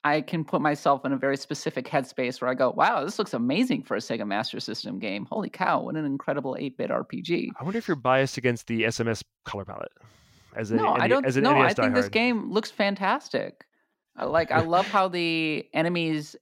I can put myself in a very specific headspace where I go, "Wow, this looks amazing for a Sega Master System game. Holy cow! What an incredible 8-bit RPG!" I wonder if you're biased against the SMS color palette. As a, no, the, I don't. As an no, I think this game looks fantastic. I like, I love how the enemies